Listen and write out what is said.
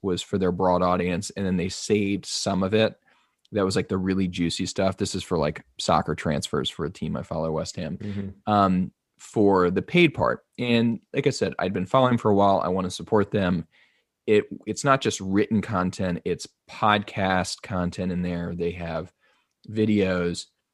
was for their broad audience, and then they saved some of it. That was like the really juicy stuff. This is for like soccer transfers for a team I follow, West Ham. Mm-hmm. Um, for the paid part, and like I said, I'd been following for a while. I want to support them. It it's not just written content; it's podcast content in there. They have videos,